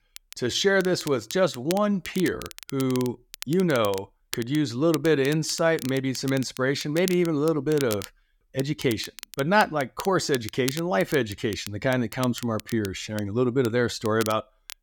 to share this with just one peer who you know could use a little bit of insight, maybe some inspiration, maybe even a little bit of education, but not like course education, life education, the kind that comes from our peers sharing a little bit of their story about